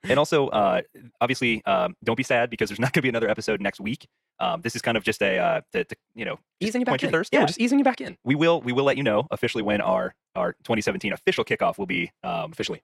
and also, uh, obviously, um, don't be sad because there's not going to be another episode next week. Um, this is kind of just a uh, to to you know. Just easing you back in. your thirst. Yeah, yeah, we're just easing you back in. We will. We will let you know officially when our our 2017 official kickoff will be um, officially.